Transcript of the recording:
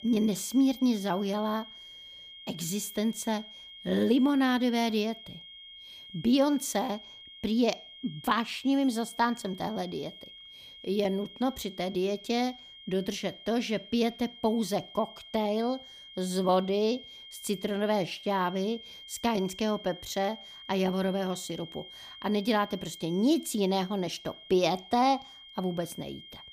mě nesmírně zaujala existence limonádové diety. Beyoncé prý je vášnivým zastáncem téhle diety je nutno při té dietě dodržet to, že pijete pouze koktejl z vody, z citronové šťávy, z kajinského pepře a javorového syrupu. A neděláte prostě nic jiného, než to pijete a vůbec nejíte.